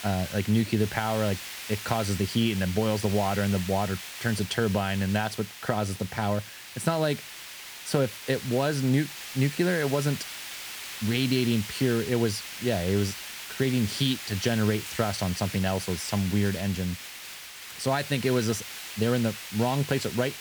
like uh, like nuclear power. Like it causes the heat, and it boils the water, and the water turns a turbine, and that's what causes the power. It's not like so if it was nu- nuclear, it wasn't radiating pure it was yeah it was creating heat to generate thrust on something else it was some weird engine so i think it was this they're in the wrong place at right